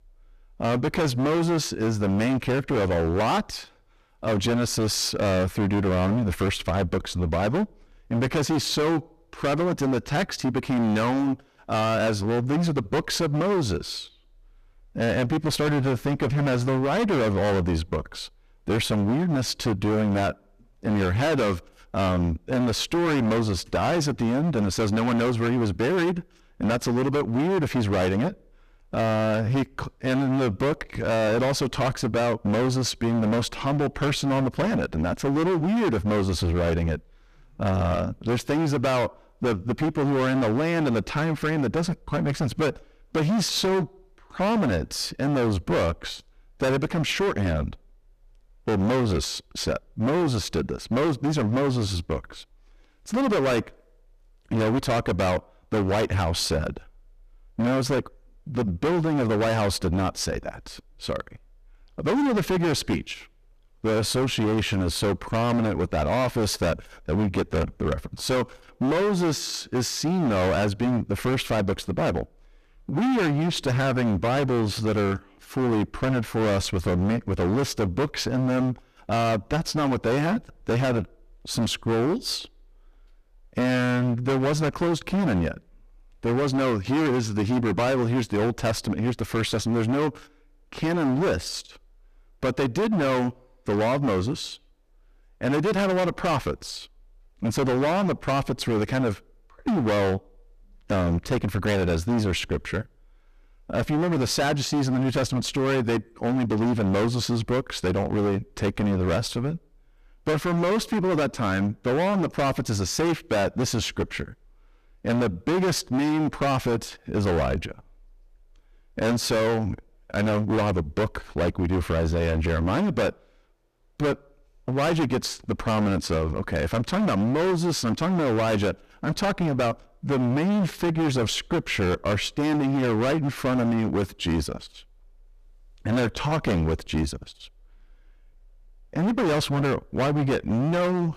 uh, because Moses is the main character of a lot of Genesis uh, through Deuteronomy, the first five books of the Bible, and because he's so prevalent in the text, he became known. Uh, as well, these are the books of Moses. And, and people started to think of him as the writer of all of these books. There's some weirdness to doing that in your head of, um, in the story, Moses dies at the end and it says, no one knows where he was buried. And that's a little bit weird if he's writing it. Uh, he and in the book, uh, it also talks about Moses being the most humble person on the planet, and that's a little weird if Moses is writing it. Uh, there's things about, the the people who are in the land and the time frame that doesn't quite make sense, but but he's so prominent in those books that it becomes shorthand. Well, Moses said Moses did this. Moses, these are Moses's books. It's a little bit like you know we talk about the White House said. You know, it's like the building of the White House did not say that. Sorry, but we know the figure of speech. The association is so prominent with that office that that we get the, the reference. So. Moses is seen though as being the first five books of the Bible. We are used to having Bibles that are fully printed for us with a with a list of books in them. Uh, that's not what they had. They had a, some scrolls, and there wasn't a closed canon yet. There was no. Here is the Hebrew Bible. Here's the Old Testament. Here's the First Testament. There's no canon list, but they did know the Law of Moses, and they did have a lot of prophets. And so the law and the prophets were the kind of pretty well um, taken for granted as these are scripture. Uh, if you remember the Sadducees in the New Testament story, they only believe in Moses' books. they don't really take any of the rest of it. But for most people at that time, the law and the prophets is a safe bet this is scripture, and the biggest name prophet is Elijah. And so I know we don't have a book like we do for Isaiah and jeremiah but but elijah gets the prominence of okay if i'm talking about moses and i'm talking about elijah i'm talking about the main figures of scripture are standing here right in front of me with jesus and they're talking with jesus anybody else wonder why we get no